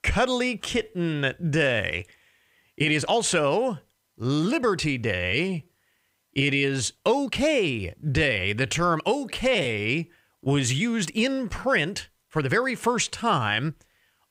Cuddly Kitten Day. It is also Liberty Day. It is OK Day. The term OK was used in print for the very first time